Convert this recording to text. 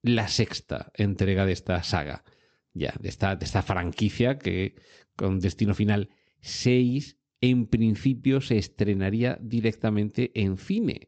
la sexta entrega de esta saga. Ya, de esta, de esta franquicia que con destino final 6, en principio se estrenaría directamente en cine.